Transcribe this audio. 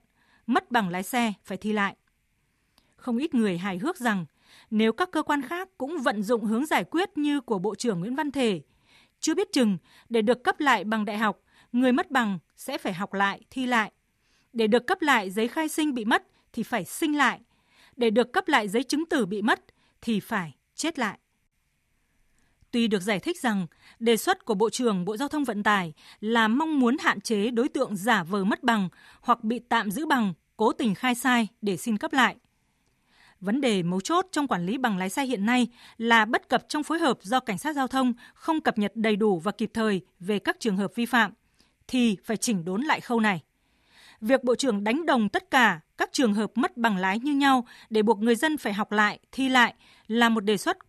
mất bằng lái xe phải thi lại. Không ít người hài hước rằng nếu các cơ quan khác cũng vận dụng hướng giải quyết như của Bộ trưởng Nguyễn Văn Thể, chưa biết chừng để được cấp lại bằng đại học, người mất bằng sẽ phải học lại, thi lại. Để được cấp lại giấy khai sinh bị mất thì phải sinh lại, để được cấp lại giấy chứng tử bị mất thì phải chết lại. Tuy được giải thích rằng đề xuất của Bộ trưởng Bộ Giao thông Vận tải là mong muốn hạn chế đối tượng giả vờ mất bằng hoặc bị tạm giữ bằng cố tình khai sai để xin cấp lại. Vấn đề mấu chốt trong quản lý bằng lái xe hiện nay là bất cập trong phối hợp do cảnh sát giao thông không cập nhật đầy đủ và kịp thời về các trường hợp vi phạm thì phải chỉnh đốn lại khâu này. Việc bộ trưởng đánh đồng tất cả các trường hợp mất bằng lái như nhau để buộc người dân phải học lại, thi lại là một đề xuất